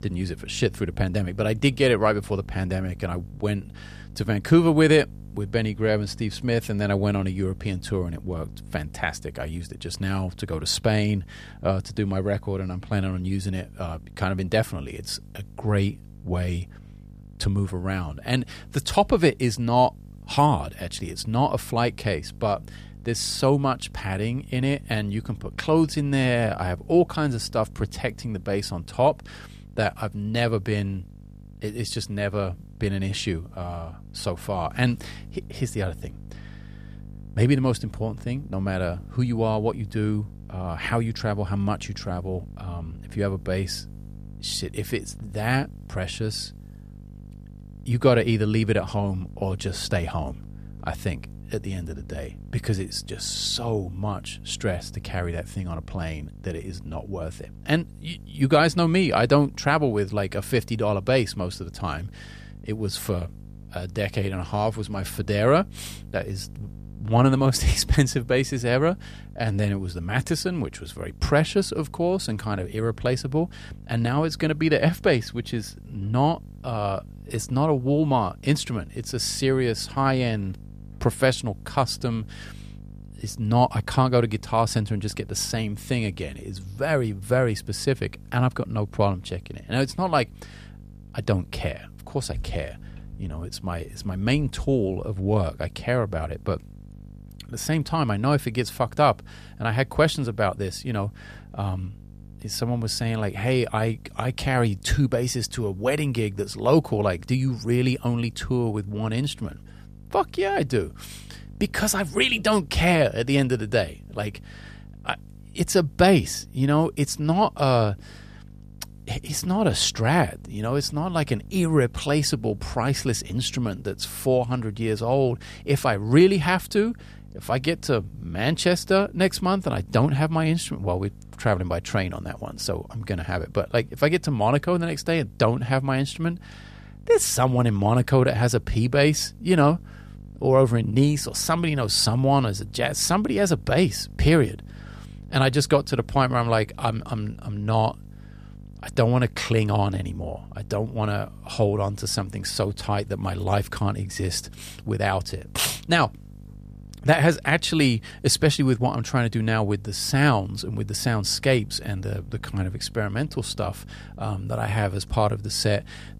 didn't use it for shit through the pandemic, but I did get it right before the pandemic and I went to Vancouver with it with Benny Grab and Steve Smith. And then I went on a European tour and it worked fantastic. I used it just now to go to Spain uh, to do my record and I'm planning on using it uh, kind of indefinitely. It's a great way to move around. And the top of it is not hard, actually, it's not a flight case, but. There's so much padding in it, and you can put clothes in there. I have all kinds of stuff protecting the base on top that I've never been, it's just never been an issue uh, so far. And here's the other thing maybe the most important thing, no matter who you are, what you do, uh, how you travel, how much you travel, um, if you have a base, shit, if it's that precious, you've got to either leave it at home or just stay home. I think at the end of the day. Because it's just so much stress to carry that thing on a plane that it is not worth it. And you guys know me. I don't travel with like a fifty dollar bass most of the time. It was for a decade and a half, was my Federa, that is one of the most expensive basses ever. And then it was the Mattison, which was very precious, of course, and kind of irreplaceable. And now it's gonna be the F bass, which is not uh it's not a Walmart instrument. It's a serious high end professional custom, it's not I can't go to guitar center and just get the same thing again. It's very, very specific and I've got no problem checking it. And it's not like I don't care. Of course I care. You know, it's my it's my main tool of work. I care about it. But at the same time I know if it gets fucked up and I had questions about this, you know, um, someone was saying like hey I I carry two basses to a wedding gig that's local. Like do you really only tour with one instrument? Fuck yeah, I do, because I really don't care. At the end of the day, like, I, it's a bass. You know, it's not a, it's not a strat. You know, it's not like an irreplaceable, priceless instrument that's four hundred years old. If I really have to, if I get to Manchester next month and I don't have my instrument, well, we're traveling by train on that one, so I'm gonna have it. But like, if I get to Monaco the next day and don't have my instrument, there's someone in Monaco that has a P bass. You know. Or over in Nice, or somebody knows someone as a jazz, somebody has a base, period. And I just got to the point where I'm like, I'm, I'm, I'm not, I don't wanna cling on anymore. I don't wanna hold on to something so tight that my life can't exist without it. Now, that has actually, especially with what I'm trying to do now with the sounds and with the soundscapes and the, the kind of experimental stuff um, that I have as part of the set,